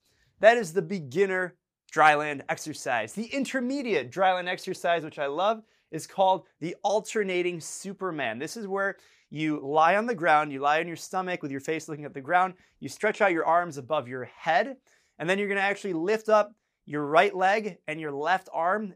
That is the beginner dryland exercise. The intermediate dryland exercise, which I love, is called the alternating Superman. This is where you lie on the ground, you lie on your stomach with your face looking at the ground, you stretch out your arms above your head, and then you're gonna actually lift up your right leg and your left arm